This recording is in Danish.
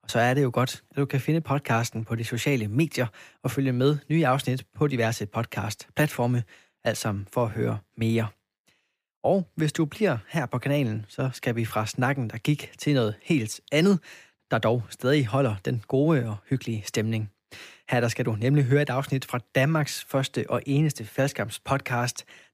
Og så er det jo godt, at du kan finde podcasten på de sociale medier og følge med nye afsnit på diverse podcast-platforme, Altså for at høre mere. Og hvis du bliver her på kanalen, så skal vi fra snakken, der gik til noget helt andet, der dog stadig holder den gode og hyggelige stemning. Her der skal du nemlig høre et afsnit fra Danmarks første og eneste podcast.